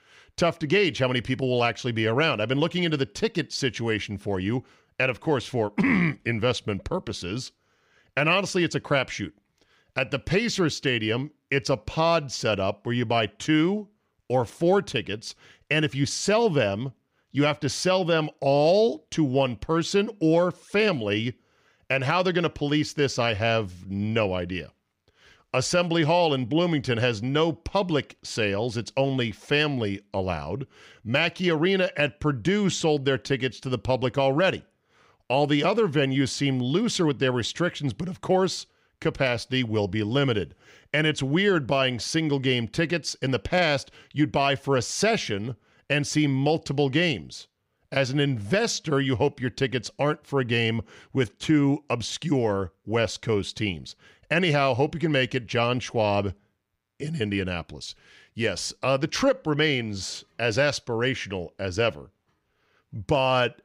Tough to gauge how many people will actually be around. I've been looking into the ticket situation for you, and of course for investment purposes. And honestly, it's a crapshoot. At the Pacers Stadium, it's a pod setup where you buy two. Or four tickets. And if you sell them, you have to sell them all to one person or family. And how they're going to police this, I have no idea. Assembly Hall in Bloomington has no public sales, it's only family allowed. Mackey Arena at Purdue sold their tickets to the public already. All the other venues seem looser with their restrictions, but of course, Capacity will be limited. And it's weird buying single game tickets. In the past, you'd buy for a session and see multiple games. As an investor, you hope your tickets aren't for a game with two obscure West Coast teams. Anyhow, hope you can make it. John Schwab in Indianapolis. Yes, uh, the trip remains as aspirational as ever. But.